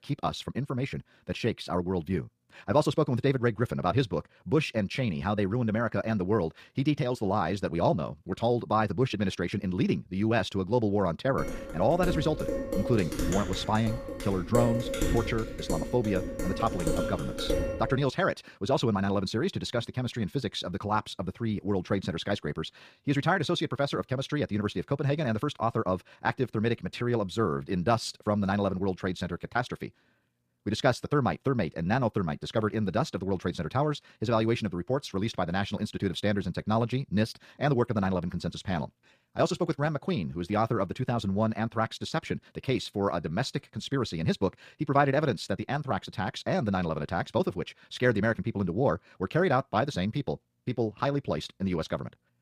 keep us from information that shakes our worldview. I've also spoken with David Ray Griffin about his book, Bush and Cheney, How They Ruined America and the World. He details the lies that we all know were told by the Bush administration in leading the U.S. to a global war on terror and all that has resulted, including warrantless spying, killer drones, torture, Islamophobia, and the toppling of governments. Dr. Niels Herrett was also in my 9-11 series to discuss the chemistry and physics of the collapse of the three World Trade Center skyscrapers. He is retired associate professor of chemistry at the University of Copenhagen and the first author of Active Thermitic Material Observed in Dust from the 9-11 World Trade Center Catastrophe. We discussed the thermite, thermate, and nanothermite discovered in the dust of the World Trade Center towers, his evaluation of the reports released by the National Institute of Standards and Technology, NIST, and the work of the 9 11 Consensus Panel. I also spoke with Graham McQueen, who is the author of The 2001 Anthrax Deception: The Case for a Domestic Conspiracy. In his book, he provided evidence that the anthrax attacks and the 9/11 attacks, both of which scared the American people into war, were carried out by the same people, people highly placed in the US government.